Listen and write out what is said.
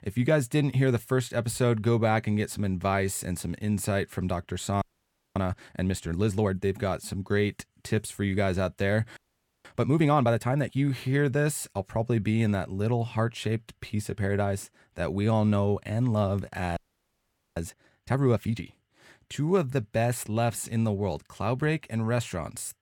If you guys didn't hear the first episode, go back and get some advice and some insight from Dr. Sana and Mr. Liz Lord. They've got some great tips for you guys out there. But moving on, by the time that you hear this, I'll probably be in that little heart shaped piece of paradise that we all know and love as. Tarua Fiji. Two of the best lefts in the world, Cloudbreak and Restaurants.